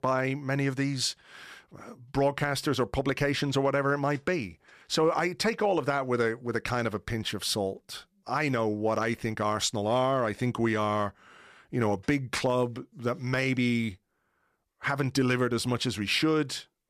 by many of these broadcasters or publications or whatever it might be so i take all of that with a with a kind of a pinch of salt I know what I think Arsenal are. I think we are, you know, a big club that maybe haven't delivered as much as we should.